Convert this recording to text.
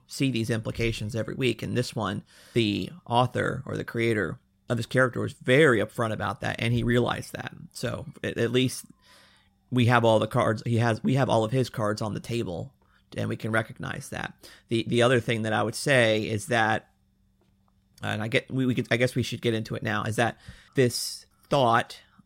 see these implications every week. And this one, the author or the creator of this character is very upfront about that. And he realized that. So at, at least we have all the cards he has. We have all of his cards on the table and we can recognize that. The the other thing that I would say is that and I get we we could, I guess we should get into it now is that this thought